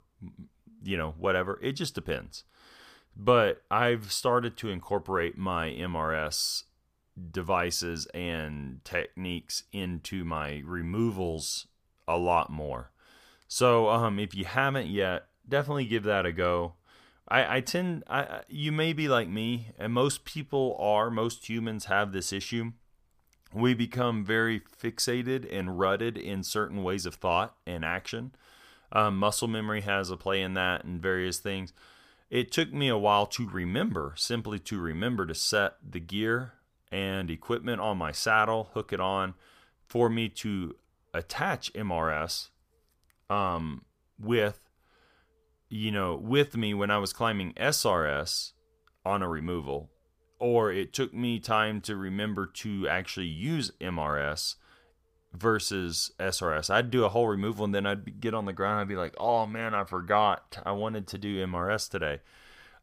you know, whatever. It just depends. But I've started to incorporate my MRS devices and techniques into my removals a lot more so um, if you haven't yet definitely give that a go I, I tend i you may be like me and most people are most humans have this issue we become very fixated and rutted in certain ways of thought and action um, muscle memory has a play in that and various things it took me a while to remember simply to remember to set the gear and equipment on my saddle, hook it on, for me to attach MRS, um, with, you know, with me when I was climbing SRS, on a removal, or it took me time to remember to actually use MRS, versus SRS. I'd do a whole removal and then I'd get on the ground. And I'd be like, oh man, I forgot I wanted to do MRS today.